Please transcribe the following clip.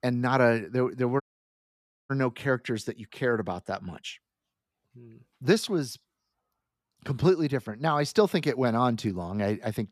and not a there, there were no characters that you cared about that much mm-hmm. this was Completely different. Now, I still think it went on too long. I, I think